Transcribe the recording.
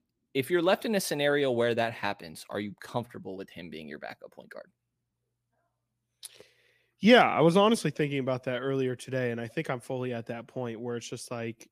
if you're left in a scenario where that happens are you comfortable with him being your backup point guard Yeah, I was honestly thinking about that earlier today and I think I'm fully at that point where it's just like